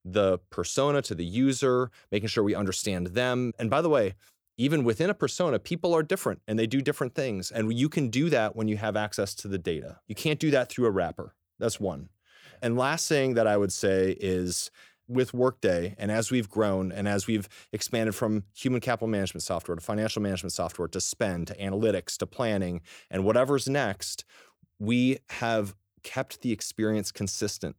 the persona to the user making sure we understand them and by the way even within a persona, people are different and they do different things. And you can do that when you have access to the data. You can't do that through a wrapper. That's one. And last thing that I would say is with Workday, and as we've grown and as we've expanded from human capital management software to financial management software to spend, to analytics, to planning, and whatever's next, we have kept the experience